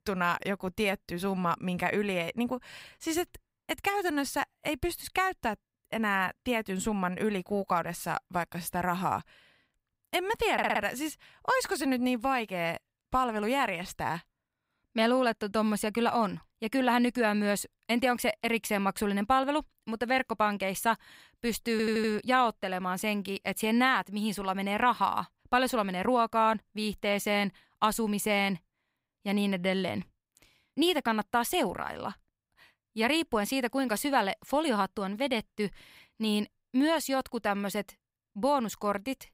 joku tietty summa, minkä yli niin siis ei... Et, et käytännössä ei pysty käyttää enää tietyn summan yli kuukaudessa vaikka sitä rahaa. En mä tiedä. Siis olisiko se nyt niin vaikea palvelu järjestää? Me luulen, että tuommoisia kyllä on. Ja kyllähän nykyään myös, en tiedä onko se erikseen maksullinen palvelu, mutta verkkopankeissa pystyy jaottelemaan senkin, että siellä näet, mihin sulla menee rahaa. Paljon sulla menee ruokaan, viihteeseen, asumiseen ja niin edelleen. Niitä kannattaa seurailla. Ja riippuen siitä, kuinka syvälle foliohattu on vedetty, niin myös jotkut tämmöiset bonuskortit